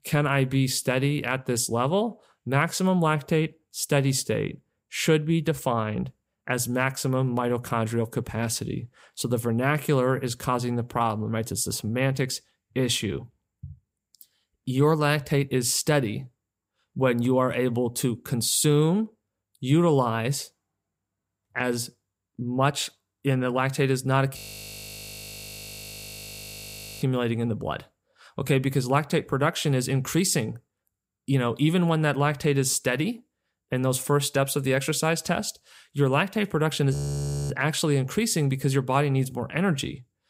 can i be steady at this level maximum lactate steady state should be defined as maximum mitochondrial capacity so the vernacular is causing the problem right it's the semantics issue your lactate is steady when you are able to consume utilize as much in the lactate is not accumulating in the blood okay because lactate production is increasing you know even when that lactate is steady in those first steps of the exercise test your lactate production is actually increasing because your body needs more energy